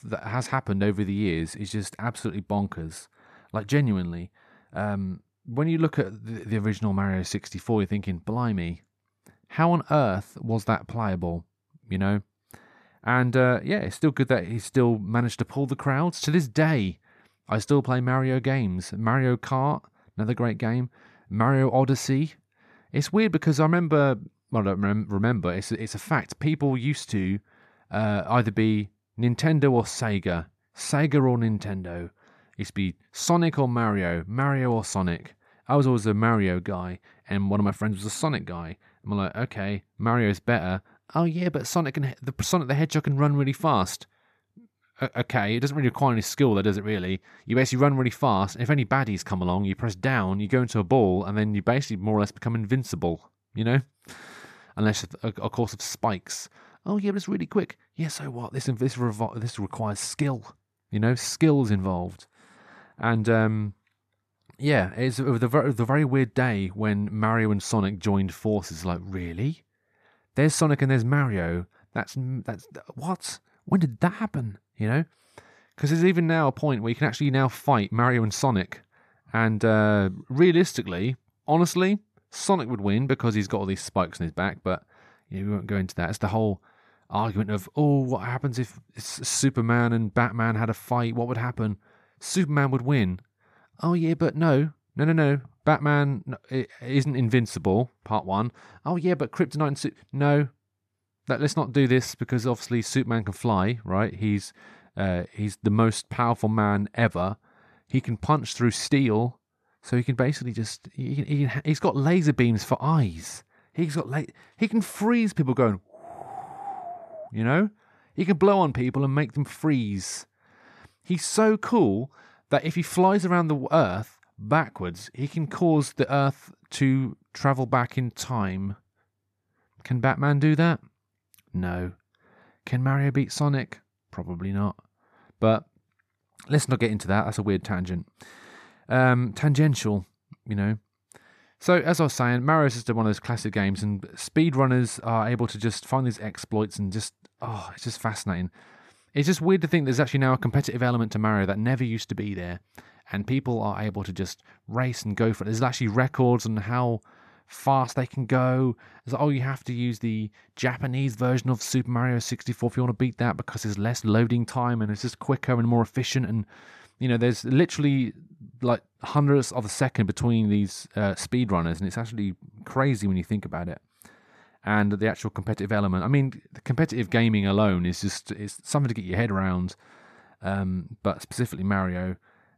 that has happened over the years is just absolutely bonkers. Like genuinely, um, when you look at the, the original Mario sixty four, you're thinking, blimey how on earth was that playable?" You know. And uh, yeah, it's still good that he still managed to pull the crowds to this day. I still play Mario games, Mario Kart, another great game, Mario Odyssey. It's weird because I remember well, I don't remember. It's it's a fact. People used to uh, either be Nintendo or Sega, Sega or Nintendo. It's be Sonic or Mario, Mario or Sonic. I was always a Mario guy, and one of my friends was a Sonic guy. I'm like, okay, Mario's better. Oh yeah, but Sonic and the Sonic the Hedgehog can run really fast. Uh, okay, it doesn't really require any skill, that does it? Really, you basically run really fast, and if any baddies come along, you press down, you go into a ball, and then you basically more or less become invincible. You know, unless of course of spikes. Oh yeah, but it's really quick. Yeah, so what? This, this this requires skill. You know, skills involved, and um, yeah, it's the the very weird day when Mario and Sonic joined forces. Like really. There's Sonic and there's Mario. That's that's what? When did that happen? You know, because there's even now a point where you can actually now fight Mario and Sonic, and uh, realistically, honestly, Sonic would win because he's got all these spikes in his back. But you know, we won't go into that. It's the whole argument of oh, what happens if Superman and Batman had a fight? What would happen? Superman would win. Oh yeah, but no, no, no, no. Batman no, isn't invincible. Part one. Oh yeah, but Kryptonite suit. No, that, let's not do this because obviously, Superman can fly. Right? He's uh, he's the most powerful man ever. He can punch through steel, so he can basically just he has he, got laser beams for eyes. He's got la- he can freeze people going. You know, he can blow on people and make them freeze. He's so cool that if he flies around the earth backwards, he can cause the Earth to travel back in time. Can Batman do that? No. Can Mario beat Sonic? Probably not. But let's not get into that. That's a weird tangent. Um tangential, you know. So as I was saying, Mario's just one of those classic games and speedrunners are able to just find these exploits and just oh it's just fascinating. It's just weird to think there's actually now a competitive element to Mario that never used to be there. And people are able to just race and go for it. There's actually records on how fast they can go. It's like, oh, you have to use the Japanese version of Super Mario 64 if you want to beat that because there's less loading time and it's just quicker and more efficient. And, you know, there's literally like hundredths of a second between these uh, speedrunners. And it's actually crazy when you think about it. And the actual competitive element I mean, the competitive gaming alone is just its something to get your head around. Um, but specifically, Mario.